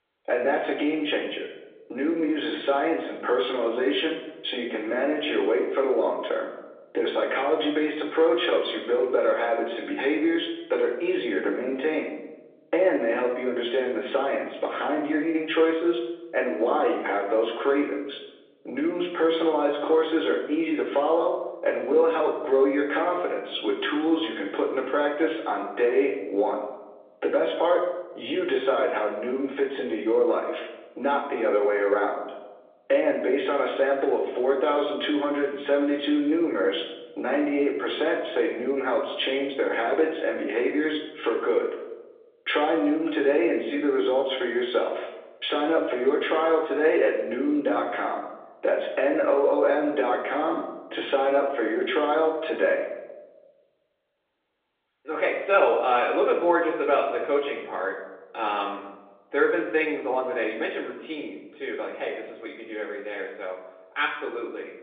and that's a game changer. Noom uses science and personalization so you can manage your weight for the long term. Their psychology based approach helps you build better habits and behaviors that are easier to maintain. And they help you understand the science behind your eating choices and why you have those cravings. Noom's personalized courses are easy to follow and will help grow your confidence with tools you can put into practice on day one. The best part you decide how Noom fits into your life, not the other way around. And based on a sample of four thousand two hundred and seventy-two Numers, ninety-eight percent say Noom helps change their habits and behaviors for good. Try Noom today and see the results for yourself. Sign up for your trial today at Noom.com. That's N-O-O-M.com to sign up for your trial today. Okay, so uh, a little bit more just about the coaching part. Um, there have been things along the day you mentioned routine too but like hey this is what we do every day or so absolutely